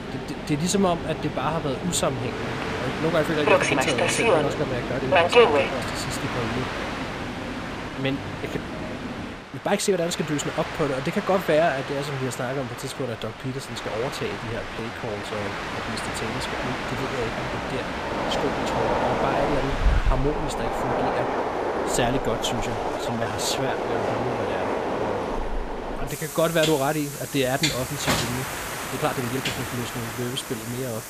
det, det er ligesom om, at det bare har været usammenhængende, og nogle gange føler jeg, at jeg ikke får gentaget mig selv, det kan også godt være, at jeg gør det, at vi har snakket om Jack og også, de sidste par uger, men jeg kan, men bare ikke se, hvad der, er, der skal løsne op på det. Og det kan godt være, at det er, som vi har snakket om på et tidspunkt, at Doc Peterson skal overtage de her playcalls, og at Mr. Taylor skal ud. Det ved jeg ikke, om det er der, skoen trykker. Der er bare et eller andet harmonisk, der ikke fungerer særlig godt, synes jeg, som jeg har svært ved at lure, hvad det er. og det kan godt være, at du er ret i, at det er den offensive linje. Det er klart, at det vil hjælpe, hvis man får løsnet løbespillet mere op.